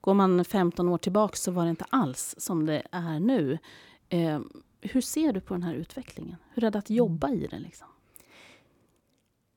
Går man 15 år tillbaka så var det inte alls som det är nu. Eh, hur ser du på den här utvecklingen? Hur är det att jobba i det? Liksom?